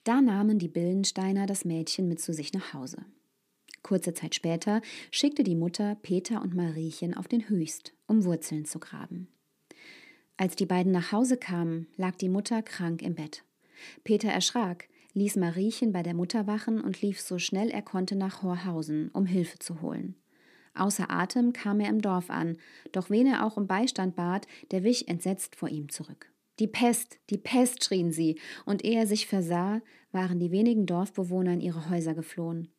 Da nahmen die Billensteiner das Mädchen mit zu sich nach Hause. Kurze Zeit später schickte die Mutter Peter und Mariechen auf den Höchst, um Wurzeln zu graben. Als die beiden nach Hause kamen, lag die Mutter krank im Bett. Peter erschrak, ließ Mariechen bei der Mutter wachen und lief so schnell er konnte nach Horhausen, um Hilfe zu holen. Außer Atem kam er im Dorf an, doch wen er auch um Beistand bat, der wich entsetzt vor ihm zurück. Die Pest. Die Pest. schrien sie, und ehe er sich versah, waren die wenigen Dorfbewohner in ihre Häuser geflohen,